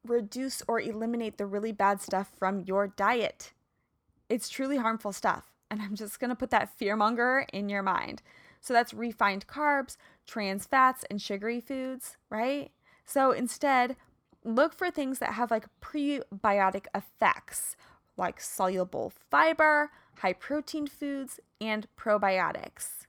reduce or eliminate the really bad stuff from your diet. It's truly harmful stuff. And I'm just going to put that fear monger in your mind. So that's refined carbs, trans fats, and sugary foods, right? So instead, look for things that have like prebiotic effects, like soluble fiber, high protein foods, and probiotics.